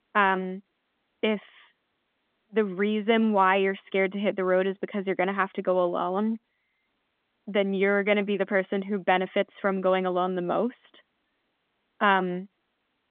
if the reason why you're scared to hit the road is because you're going to have to go alone then you're going to be the person who benefits from going alone the most um